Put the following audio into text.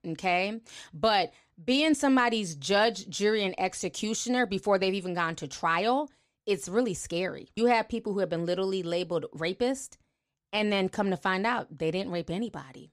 okay? But being somebody's judge, jury, and executioner before they've even gone to trial, it's really scary. You have people who have been literally labeled rapist and then come to find out they didn't rape anybody.